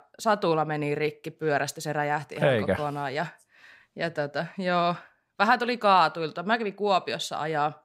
satula meni rikki pyörästä. Se räjähti ihan Eikä. kokonaan. Ja, ja tota, joo. Vähän tuli kaatuilta. Mä kävin Kuopiossa ajaa.